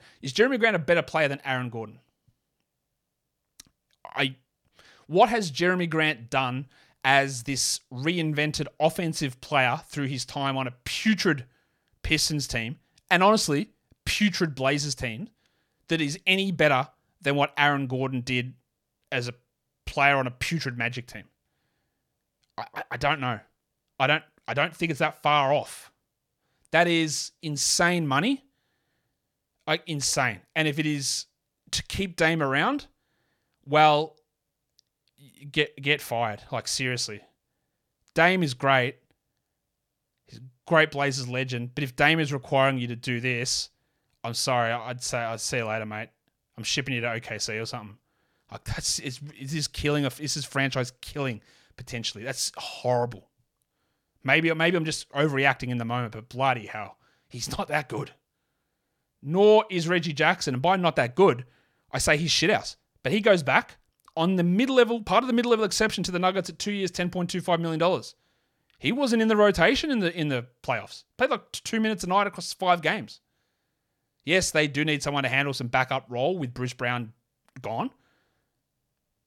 Is Jeremy Grant a better player than Aaron Gordon? I. What has Jeremy Grant done as this reinvented offensive player through his time on a putrid Pistons team? And honestly putrid blazers team that is any better than what Aaron Gordon did as a player on a putrid magic team. I, I, I don't know. I don't I don't think it's that far off. That is insane money. Like insane. And if it is to keep Dame around well get get fired. Like seriously. Dame is great. He's a great blazers legend but if Dame is requiring you to do this I'm sorry. I'd say I'd see you later, mate. I'm shipping you to OKC or something. Like that's is, is this killing. Of, is this is franchise killing potentially. That's horrible. Maybe maybe I'm just overreacting in the moment, but bloody hell, he's not that good. Nor is Reggie Jackson and by not that good, I say he's shit house, But he goes back on the middle level, part of the middle level exception to the Nuggets at two years, ten point two five million dollars. He wasn't in the rotation in the in the playoffs. Played like two minutes a night across five games. Yes, they do need someone to handle some backup role with Bruce Brown gone.